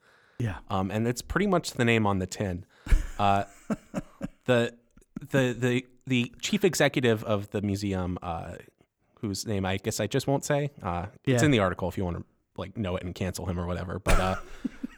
yeah um, and it's pretty much the name on the tin uh, the the the the chief executive of the museum uh, whose name I guess I just won't say uh, yeah. it's in the article if you want to like know it and cancel him or whatever but uh,